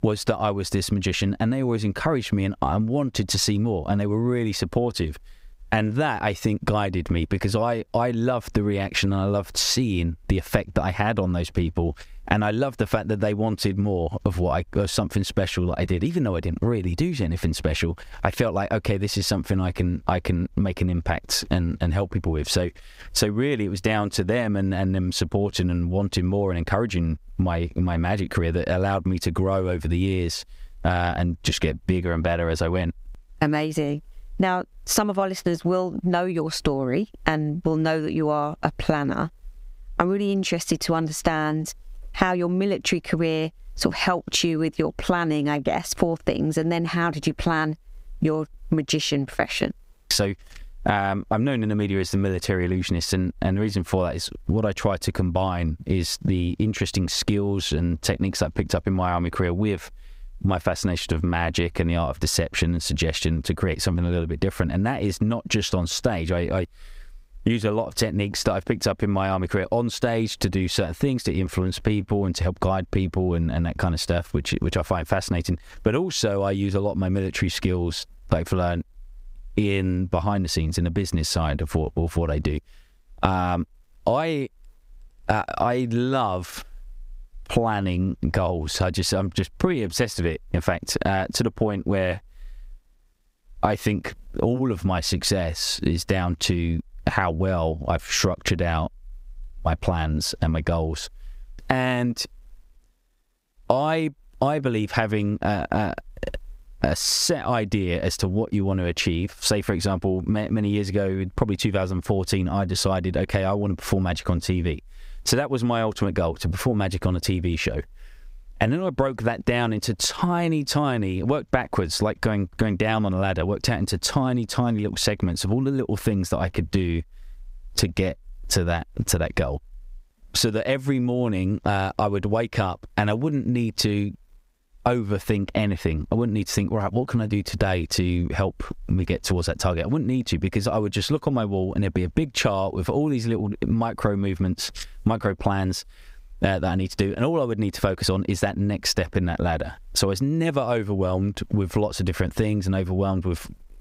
was that I was this magician, and they always encouraged me, and I wanted to see more, and they were really supportive, and that I think guided me because I I loved the reaction, and I loved seeing the effect that I had on those people, and I loved the fact that they wanted more of what I was something special that I did, even though I didn't really do anything special. I felt like okay, this is something I can I can make an impact and and help people with. So so really, it was down to them and and them supporting and wanting more and encouraging. My my magic career that allowed me to grow over the years uh, and just get bigger and better as I went. Amazing! Now, some of our listeners will know your story and will know that you are a planner. I'm really interested to understand how your military career sort of helped you with your planning, I guess, for things. And then, how did you plan your magician profession? So. Um, I'm known in the media as the military illusionist, and, and the reason for that is what I try to combine is the interesting skills and techniques I picked up in my army career with my fascination of magic and the art of deception and suggestion to create something a little bit different. And that is not just on stage. I, I use a lot of techniques that I've picked up in my army career on stage to do certain things to influence people and to help guide people and, and that kind of stuff, which which I find fascinating. But also, I use a lot of my military skills that I've learned. In behind the scenes, in the business side of what, of what I do, um, I uh, I love planning goals. I just I'm just pretty obsessed with it. In fact, uh, to the point where I think all of my success is down to how well I've structured out my plans and my goals. And I I believe having a uh, uh, a set idea as to what you want to achieve say for example many years ago probably 2014 i decided okay i want to perform magic on tv so that was my ultimate goal to perform magic on a tv show and then i broke that down into tiny tiny it worked backwards like going going down on a ladder I worked out into tiny tiny little segments of all the little things that i could do to get to that to that goal so that every morning uh, i would wake up and i wouldn't need to overthink anything. I wouldn't need to think, right? What can I do today to help me get towards that target? I wouldn't need to because I would just look on my wall and there'd be a big chart with all these little micro movements, micro plans uh, that I need to do and all I would need to focus on is that next step in that ladder. So I was never overwhelmed with lots of different things and overwhelmed with